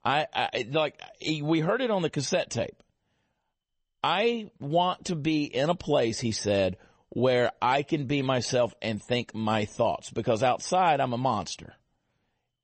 I, I like we heard it on the cassette tape. I want to be in a place, he said, where I can be myself and think my thoughts because outside I'm a monster,